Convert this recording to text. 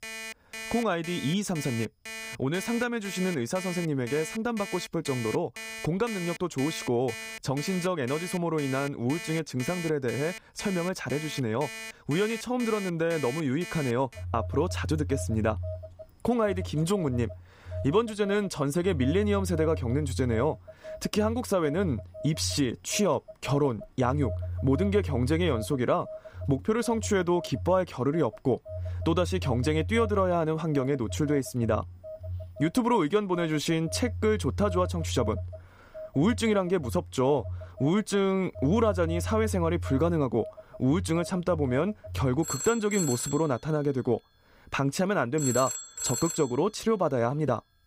콩 아이디 2234님. 오늘 상담해 주시는 의사 선생님에게 상담받고 싶을 정도로 공감 능력도 좋으시고 정신적 에너지 소모로 인한 우울증의 증상들에 대해 설명을 잘해 주시네요. 우연히 처음 들었는데 너무 유익하네요. 앞으로 자주 듣겠습니다. 콩아이디 김종문님. 이번 주제는 전 세계 밀레니엄 세대가 겪는 주제네요. 특히 한국 사회는 입시, 취업, 결혼, 양육 모든 게 경쟁의 연속이라 목표를 성취해도 기뻐할 겨를이 없고 또다시 경쟁에 뛰어들어야 하는 환경에 노출되어 있습니다. 유튜브로 의견 보내 주신 책글 좋다 좋아 청취자분. 우울증이란 게 무섭죠. 우울증 우울하자니 사회생활이 불가능하고 우울증을 참다 보면 결국 극단적인 모습으로 나타나게 되고 방치하면 안 됩니다. 적극적으로 치료받아야 합니다.